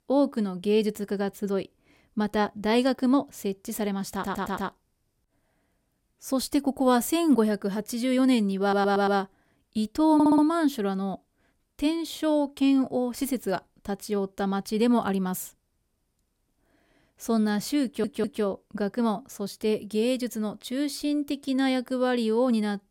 多くの芸術家が集い、また大学も設置されました。そしてここは1584年には、伊ンシ所ラの天照建王施設が立ち寄った町でもあります。そんな宗教、学問、そして芸術の中心的な役割を担っ